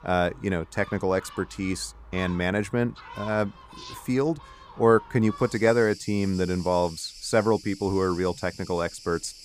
you know technical expertise and management uh, field or can you put together a team that involves several people who are real technical experts